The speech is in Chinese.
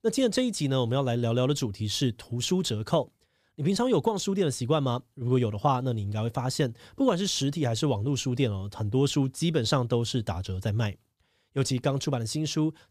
那今天这一集呢，我们要来聊聊的主题是图书折扣。你平常有逛书店的习惯吗？如果有的话，那你应该会发现，不管是实体还是网络书店哦，很多书基本上都是打折在卖，尤其刚出版的新书